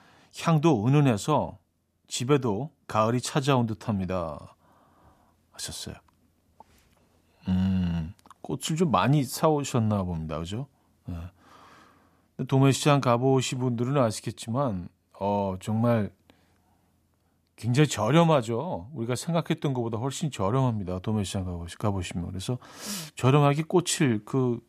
향도 은은해서 집에도 가을이 찾아온 듯합니다. 하셨어요. 음, 꽃을 좀 많이 사오셨나 봅니다, 그죠? 네. 도매시장 가보시 분들은 아시겠지만, 어 정말. 굉장히 저렴하죠. 우리가 생각했던 것보다 훨씬 저렴합니다. 도매시장 가보시면 그래서 저렴하게 꽃을